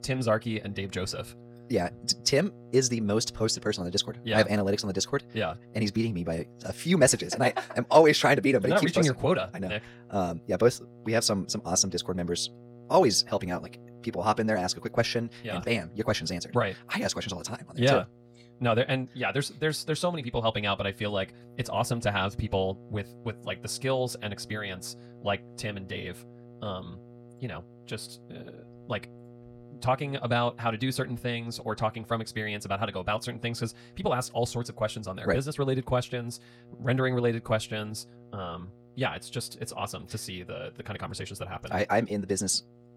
Tim Zarki and Dave Joseph. Yeah, T- Tim is the most posted person on the Discord. Yeah, I have analytics on the Discord. Yeah, and he's beating me by a, a few messages, and I am always trying to beat him. You're but he's not he keeps reaching posting. your quota. I know. Nick, um, yeah, both we have some some awesome discord members always helping out like people hop in there ask a quick question yeah. and bam your question is answered right i ask questions all the time on there yeah. too yeah no there and yeah there's there's there's so many people helping out but i feel like it's awesome to have people with with like the skills and experience like tim and dave um you know just uh, like talking about how to do certain things or talking from experience about how to go about certain things cuz people ask all sorts of questions on there right. business related questions rendering related questions um yeah it's just it's awesome to see the the kind of conversations that happen I I'm in the business